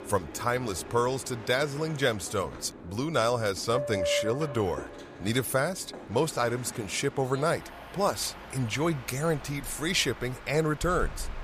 From timeless pearls to dazzling gemstones, Blue Nile has something she'll adore. Need it fast? Most items can ship overnight. Plus, enjoy guaranteed free shipping and returns.